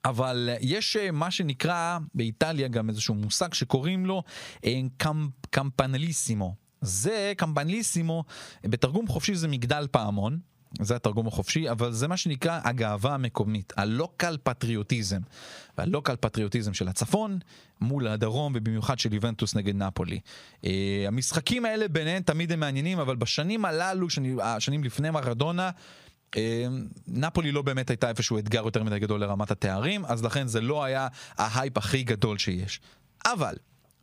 אבל יש מה שנקרא באיטליה גם איזשהו מושג שקוראים לו קמפנליסימו. זה קמפנליסימו, בתרגום חופשי זה מגדל פעמון. זה התרגום החופשי, אבל זה מה שנקרא הגאווה המקומית, הלוקל פטריוטיזם. הלוקל פטריוטיזם של הצפון מול הדרום, ובמיוחד של איוונטוס נגד נפולי. Uh, המשחקים האלה ביניהם תמיד הם מעניינים, אבל בשנים הללו, שנ... השנים לפני מרדונה, uh, נפולי לא באמת הייתה איפשהו אתגר יותר מדי גדול לרמת התארים, אז לכן זה לא היה ההייפ הכי גדול שיש. אבל,